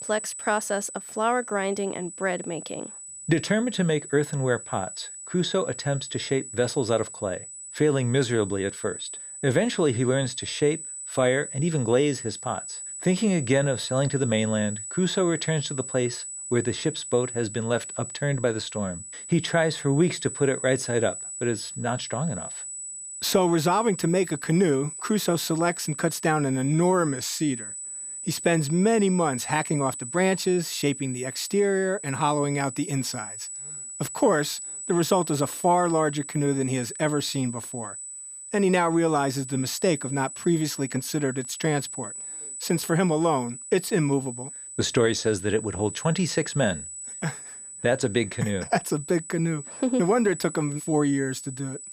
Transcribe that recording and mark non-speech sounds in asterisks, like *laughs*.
process of flour grinding and bread making. Determined to make earthenware pots, Crusoe attempts to shape vessels out of clay, failing miserably at first. Eventually, he learns to shape, fire, and even glaze his pots. Thinking again of sailing to the mainland, Crusoe returns to the place where the ship's boat has been left upturned by the storm. He tries for weeks to put it right side up, but it's not strong enough. So, resolving to make a canoe, Crusoe selects and cuts down an enormous cedar. He spends many months hacking off the branches, shaping the exterior, and hollowing out the insides. Of course, the result is a far larger canoe than he has ever seen before. And he now realizes the mistake of not previously considered its transport, since for him alone, it's immovable. The story says that it would hold 26 men. That's a big canoe. *laughs* That's a big canoe. No *laughs* wonder it took him four years to do it.